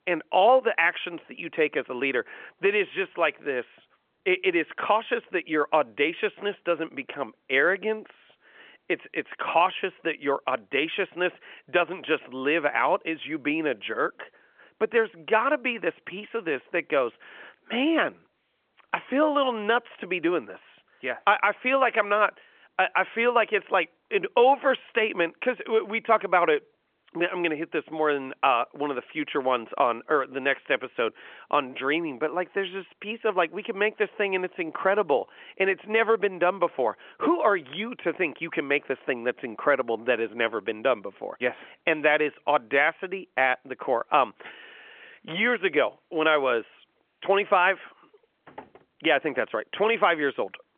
and all the actions that you take as a leader that is just like this it, it is cautious that your audaciousness doesn't become arrogance it's it's cautious that your audaciousness doesn't just live out as you being a jerk but there's got to be this piece of this that goes, man, I feel a little nuts to be doing this. Yeah. I, I feel like I'm not, I, I feel like it's like an overstatement because we talk about it. I'm gonna hit this more than uh, one of the future ones on or the next episode on dreaming but like there's this piece of like we can make this thing and it's incredible and it's never been done before. who are you to think you can make this thing that's incredible that has never been done before yes, and that is audacity at the core um years ago when I was twenty five yeah, I think that's right twenty five years old